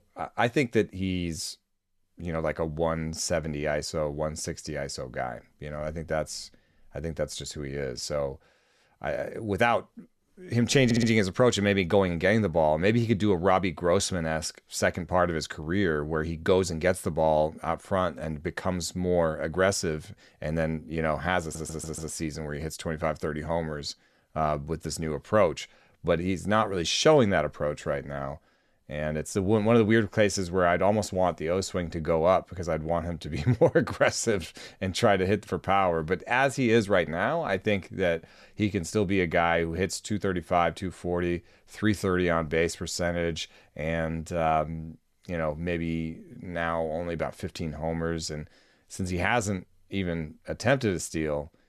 i think that he's you know like a 170 iso 160 iso guy you know i think that's i think that's just who he is so i without him changing his approach and maybe going and getting the ball maybe he could do a robbie Grossman-esque second part of his career where he goes and gets the ball up front and becomes more aggressive and then you know has a season where he hits 25-30 homers uh, with this new approach but he's not really showing that approach right now and it's one of the weird places where I'd almost want the O swing to go up because I'd want him to be more aggressive and try to hit for power. But as he is right now, I think that he can still be a guy who hits 235, 240, 330 on base percentage. And, um, you know, maybe now only about 15 homers. And since he hasn't even attempted a steal,